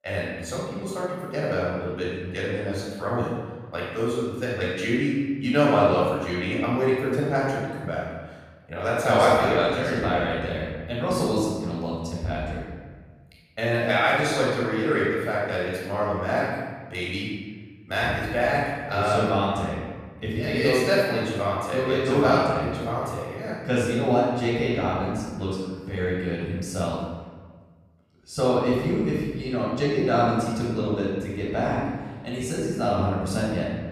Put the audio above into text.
and some people start to forget about him a little bit. You can get him in as a throw-in. Like those are the things. Like Judy, you know my love for Judy. I'm waiting for Tim Patrick to come back. You know that's how there's I feel buy, about. There's Jerry a buy Judy. right there, and Russell Wilson's gonna love Tim Patrick. And I just like to reiterate the fact that it's Marlon Mack, baby. Mack is back. It's Cavante. Uh, if you yeah, can, go, it's definitely Javante. Go like, get go Javante. Out, get Javante. Yeah, because you know what, J.K. Dobbins looks very good himself. So if you if you know J.K. Dobbins, he took a little bit to get back, and he says he's not 100 percent yet,